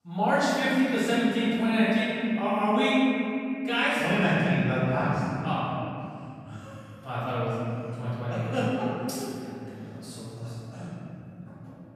march 15th to 17th, 2019. Are, are we guys? 2019. that passed. oh. Oh, I thought it was in 2020. Yeah. God damn it. That was so close.